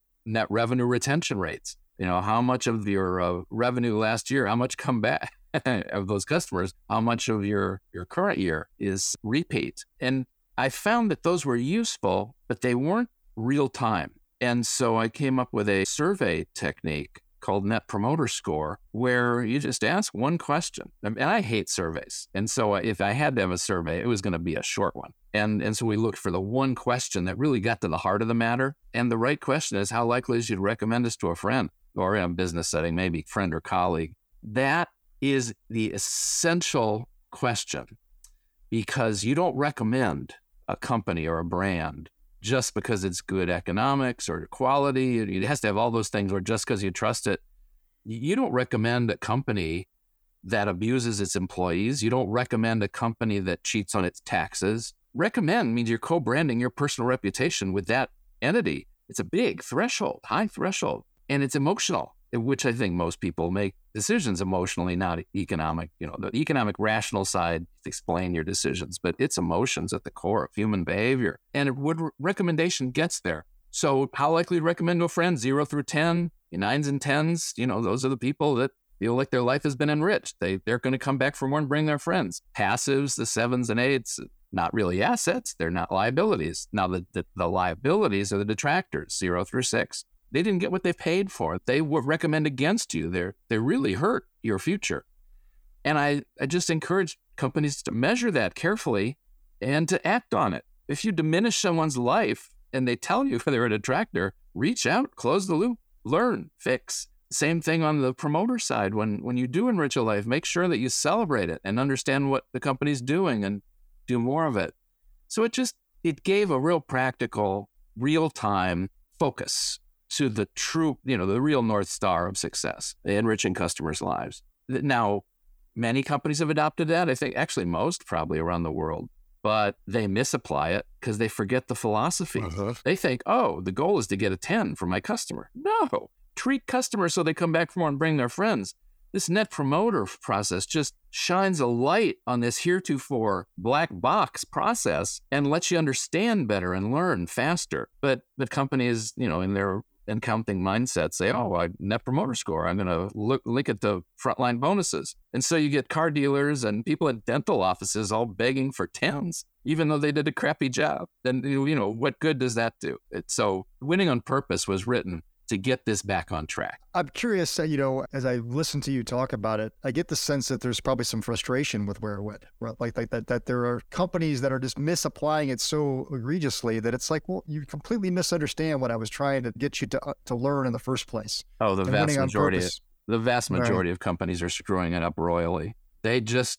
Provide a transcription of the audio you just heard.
net revenue retention rates. You know, how much of your uh, revenue last year, how much come back of those customers? How much of your, your current year is repeat? And I found that those were useful, but they weren't real time. And so I came up with a survey technique called net promoter score where you just ask one question and i hate surveys and so if i had to have a survey it was going to be a short one and, and so we looked for the one question that really got to the heart of the matter and the right question is how likely is you would recommend this to a friend or in a business setting maybe friend or colleague that is the essential question because you don't recommend a company or a brand just because it's good economics or quality, it has to have all those things, or just because you trust it. You don't recommend a company that abuses its employees. You don't recommend a company that cheats on its taxes. Recommend means you're co branding your personal reputation with that entity. It's a big threshold, high threshold, and it's emotional which I think most people make decisions emotionally, not economic, you know, the economic rational side, explain your decisions, but it's emotions at the core of human behavior and it would recommendation gets there. So how likely to recommend to a friend zero through 10, nines and tens, you know, those are the people that feel like their life has been enriched. They, they're going to come back for more and bring their friends. Passives, the sevens and eights, not really assets. They're not liabilities. Now the, the, the liabilities are the detractors, zero through six. They didn't get what they paid for. They would recommend against you. They're, they really hurt your future. And I, I just encourage companies to measure that carefully and to act on it. If you diminish someone's life and they tell you they're a detractor, reach out, close the loop, learn, fix. Same thing on the promoter side. When when you do enrich a life, make sure that you celebrate it and understand what the company's doing and do more of it. So it just it gave a real practical, real time focus to the true, you know, the real North Star of success, enriching customers lives. Now, many companies have adopted that. I think actually most probably around the world, but they misapply it because they forget the philosophy. Uh-huh. They think, Oh, the goal is to get a 10 from my customer. No, treat customers so they come back for more and bring their friends. This net promoter process just shines a light on this heretofore black box process and lets you understand better and learn faster. But the companies, you know, in their, and counting mindsets say, oh, I net promoter score. I'm going to look at the frontline bonuses. And so you get car dealers and people at dental offices all begging for tens, even though they did a crappy job. Then, you know, what good does that do? It, so Winning on Purpose was written. To get this back on track, I'm curious. You know, as I listen to you talk about it, I get the sense that there's probably some frustration with where it went. Right? Like, like that, that there are companies that are just misapplying it so egregiously that it's like, well, you completely misunderstand what I was trying to get you to, uh, to learn in the first place. Oh, the and vast majority, purpose, of, the vast majority right. of companies are screwing it up royally. They just